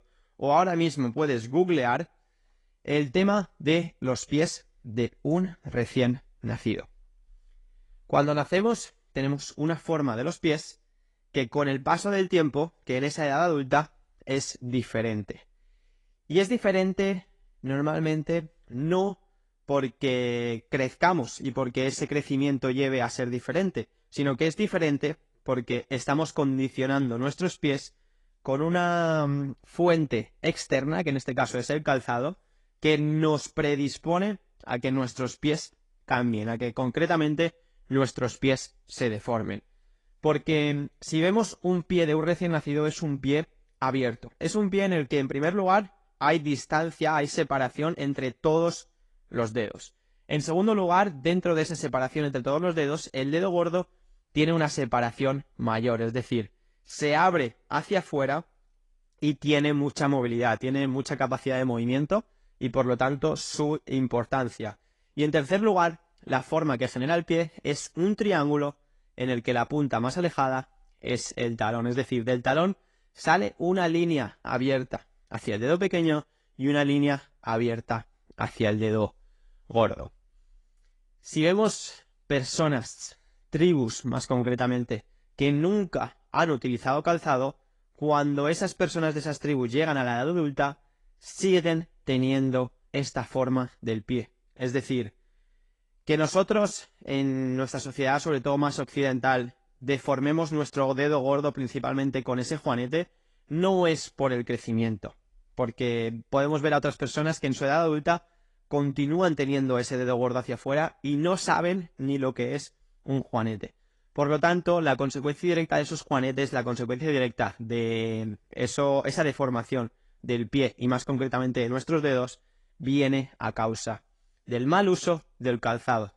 o ahora mismo puedes googlear el tema de los pies de un recién nacido. Cuando nacemos tenemos una forma de los pies que con el paso del tiempo, que en esa edad adulta, es diferente. Y es diferente normalmente no porque crezcamos y porque ese crecimiento lleve a ser diferente, sino que es diferente porque estamos condicionando nuestros pies con una fuente externa que en este caso es el calzado que nos predispone a que nuestros pies cambien, a que concretamente nuestros pies se deformen. Porque si vemos un pie de un recién nacido es un pie abierto. Es un pie en el que en primer lugar hay distancia, hay separación entre todos los dedos. En segundo lugar, dentro de esa separación entre todos los dedos, el dedo gordo tiene una separación mayor, es decir, se abre hacia afuera y tiene mucha movilidad, tiene mucha capacidad de movimiento y por lo tanto su importancia. Y en tercer lugar, la forma que genera el pie es un triángulo en el que la punta más alejada es el talón, es decir, del talón sale una línea abierta hacia el dedo pequeño y una línea abierta hacia el dedo gordo. Si vemos personas, tribus más concretamente, que nunca han utilizado calzado, cuando esas personas de esas tribus llegan a la edad adulta, siguen teniendo esta forma del pie. Es decir, que nosotros en nuestra sociedad, sobre todo más occidental, deformemos nuestro dedo gordo principalmente con ese juanete, no es por el crecimiento, porque podemos ver a otras personas que en su edad adulta continúan teniendo ese dedo gordo hacia afuera y no saben ni lo que es un juanete. Por lo tanto, la consecuencia directa de esos juanetes, la consecuencia directa de eso, esa deformación del pie y más concretamente de nuestros dedos, viene a causa del mal uso del calzado